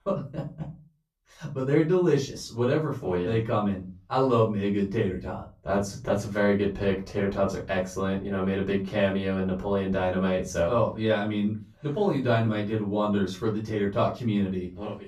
but they're delicious. Whatever oh, for you yeah. they come in. I love me a good tater tot. That's that's a very good pick. Tater tots are excellent. You know, made a big cameo in Napoleon Dynamite. So, Oh, yeah. I mean, Napoleon Dynamite did wonders for the tater tot community. Oh,